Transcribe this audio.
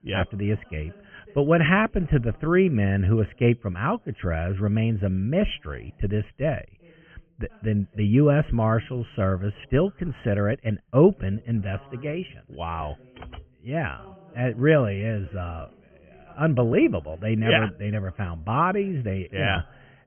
Yeah. after the escape but what happened to the three men who escaped from alcatraz remains a mystery to this day then the, the u.s marshals service still consider it an open investigation wow yeah it really is uh, unbelievable they never yeah. they never found bodies they yeah you